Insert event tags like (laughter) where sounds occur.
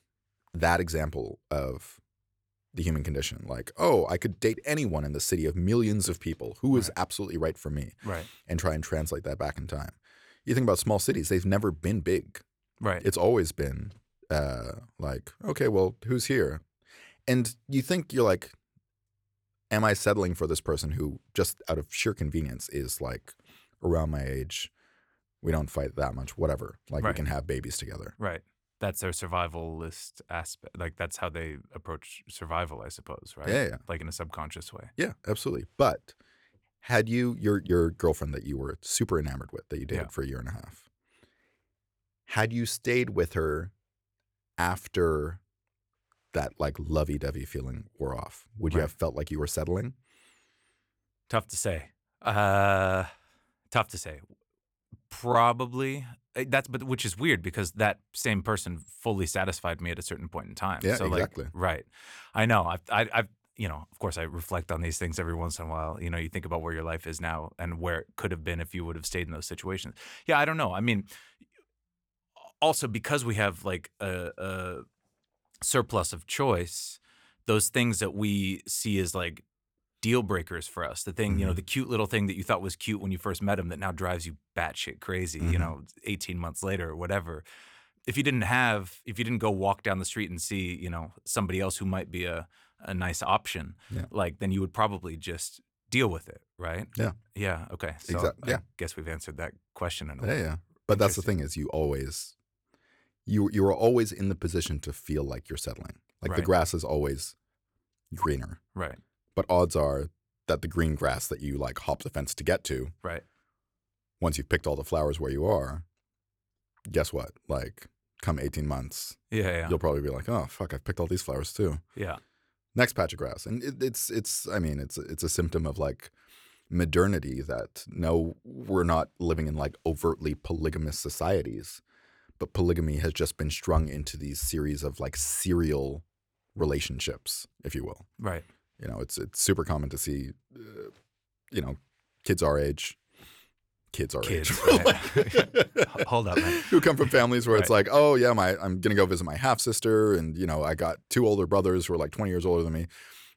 that example of the human condition. Like, oh, I could date anyone in the city of millions of people who is right. absolutely right for me. Right. And try and translate that back in time. You think about small cities—they've never been big. Right. It's always been uh, like, okay, well, who's here? And you think you're like. Am I settling for this person who just out of sheer convenience is like around my age, we don't fight that much, whatever. Like right. we can have babies together. Right. That's their survivalist aspect. Like that's how they approach survival, I suppose, right? Yeah, yeah. Like in a subconscious way. Yeah, absolutely. But had you, your your girlfriend that you were super enamored with, that you dated yeah. for a year and a half, had you stayed with her after that like lovey-dovey feeling wore off. Would right. you have felt like you were settling? Tough to say. Uh, tough to say. Probably. That's but which is weird because that same person fully satisfied me at a certain point in time. Yeah, so, exactly. Like, right. I know. I. I. You know. Of course, I reflect on these things every once in a while. You know, you think about where your life is now and where it could have been if you would have stayed in those situations. Yeah, I don't know. I mean, also because we have like a. a Surplus of choice; those things that we see as like deal breakers for us—the thing, mm-hmm. you know, the cute little thing that you thought was cute when you first met him—that now drives you batshit crazy, mm-hmm. you know, eighteen months later or whatever. If you didn't have, if you didn't go walk down the street and see, you know, somebody else who might be a a nice option, yeah. like, then you would probably just deal with it, right? Yeah, yeah, okay. So Exa- I, yeah. I guess we've answered that question. In a yeah, way. yeah. But that's the thing—is you always you're you always in the position to feel like you're settling. like right. the grass is always greener right But odds are that the green grass that you like hop the fence to get to right once you've picked all the flowers where you are, guess what? like come 18 months. yeah, yeah. you'll probably be like oh fuck, I've picked all these flowers too. yeah next patch of grass and it, it's it's I mean it's it's a symptom of like modernity that no we're not living in like overtly polygamous societies. But polygamy has just been strung into these series of like serial relationships, if you will. Right. You know, it's it's super common to see, uh, you know, kids our age, kids our kids, age, man. (laughs) hold up, man. who come from families where (laughs) right. it's like, oh yeah, my I'm gonna go visit my half sister, and you know, I got two older brothers who are like twenty years older than me,